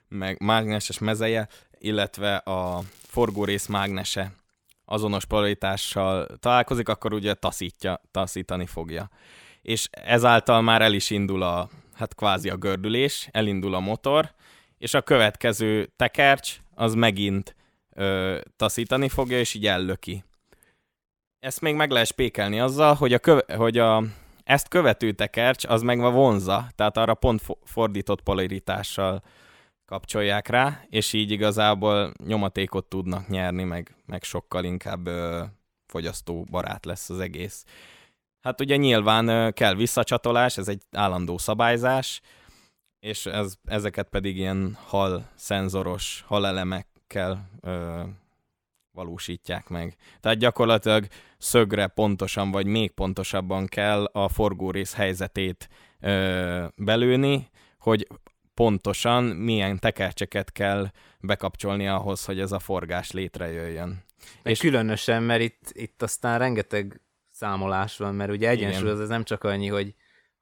meg mágneses mezeje, illetve a forgórész mágnese azonos polaritással találkozik, akkor ugye taszítja, taszítani fogja. És ezáltal már el is indul a, hát kvázi a gördülés, elindul a motor, és a következő tekercs az megint ö, taszítani fogja, és így ellöki. Ezt még meg lehet spékelni azzal, hogy a köve- hogy a, ezt követő tekercs az meg van vonza, tehát arra pont fo- fordított polaritással kapcsolják rá, és így igazából nyomatékot tudnak nyerni, meg, meg sokkal inkább ö, fogyasztó barát lesz az egész. Hát ugye nyilván ö, kell visszacsatolás, ez egy állandó szabályzás, és ez, ezeket pedig ilyen hal-szenzoros, hal valósítják meg. Tehát gyakorlatilag szögre pontosan, vagy még pontosabban kell a forgórész helyzetét belőni, hogy Pontosan milyen tekercseket kell bekapcsolni ahhoz, hogy ez a forgás létrejöjjön. Még és különösen, mert itt itt aztán rengeteg számolás van, mert ugye egyensúly Igen. az ez nem csak annyi, hogy